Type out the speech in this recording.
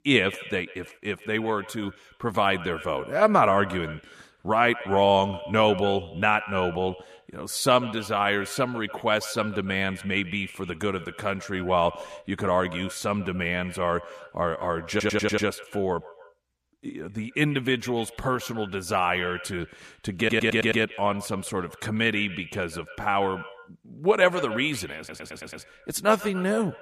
if they if if they were to provide their vote. I'm not arguing. Right, wrong, noble, not noble—you know—some desires, some requests, some demands may be for the good of the country, while you could argue some demands are, are, are just for the individual's personal desire to to get on some sort of committee because of power, whatever the reason is, it's nothing new,